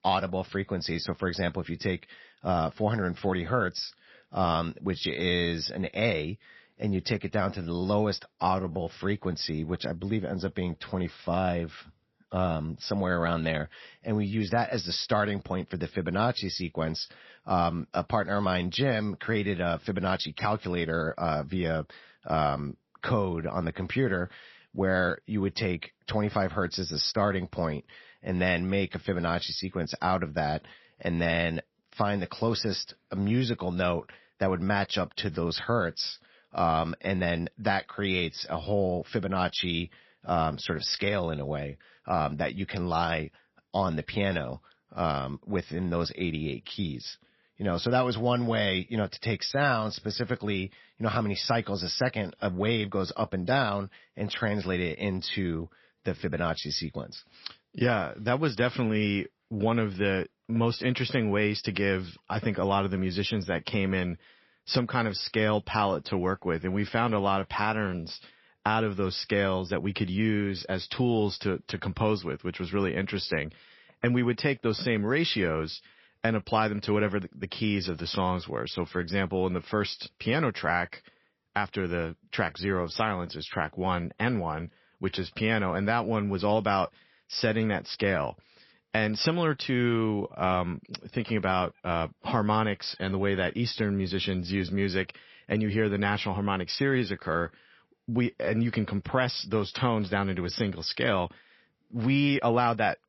audible frequency. So, for example, if you take uh, 440 hertz, um, which is an A, and you take it down to the lowest audible frequency, which I believe ends up being 25, um, somewhere around there. And we use that as the starting point for the Fibonacci sequence. Um, a partner of mine, Jim, created a Fibonacci calculator uh, via um, code on the computer, where you would take. 25 hertz is a starting point, and then make a Fibonacci sequence out of that, and then find the closest musical note that would match up to those hertz, um, and then that creates a whole Fibonacci um, sort of scale in a way um, that you can lie on the piano um, within those 88 keys. You know, so that was one way you know to take sound, specifically, you know how many cycles a second a wave goes up and down, and translate it into the fibonacci sequence. Yeah, that was definitely one of the most interesting ways to give I think a lot of the musicians that came in some kind of scale palette to work with. And we found a lot of patterns out of those scales that we could use as tools to to compose with, which was really interesting. And we would take those same ratios and apply them to whatever the, the keys of the songs were. So for example, in the first piano track after the track 0 of silence is track 1 and 1. Which is piano, and that one was all about setting that scale. And similar to um, thinking about uh, harmonics and the way that Eastern musicians use music, and you hear the natural harmonic series occur, we, and you can compress those tones down into a single scale. We allowed that